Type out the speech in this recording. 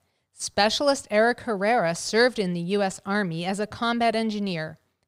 Specialist Eric Herrera served in the U.S. Army as a combat engineer.